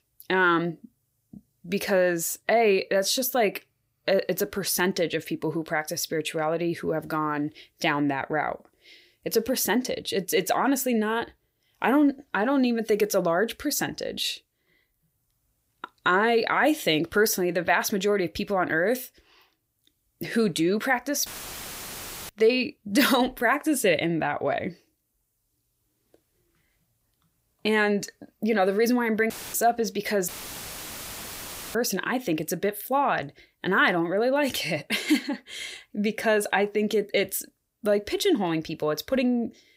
Um, because a that's just like it's a percentage of people who practice spirituality who have gone down that route. It's a percentage. It's it's honestly not. I don't I don't even think it's a large percentage. I I think personally the vast majority of people on earth. Who do practice spirituality? They don't practice it in that way, and you know the reason why I'm bringing this up is because person, I think it's a bit flawed, and I don't really like it because I think it it's like pigeonholing people. It's putting